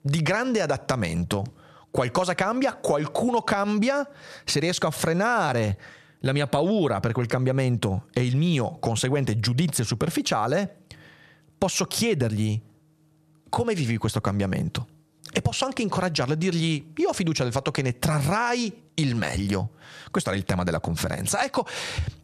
di grande adattamento. Qualcosa cambia, qualcuno cambia, se riesco a frenare la mia paura per quel cambiamento e il mio conseguente giudizio superficiale, posso chiedergli come vivi questo cambiamento e posso anche incoraggiarlo a dirgli io ho fiducia del fatto che ne trarrai il meglio. Questo era il tema della conferenza. Ecco